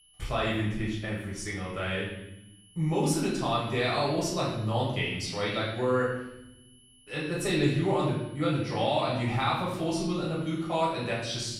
play vintage every single day. Most of the time, there are also like non games, right? Like we're let's say like you're on the you're on the draw and you have a forcible and a blue card and that's just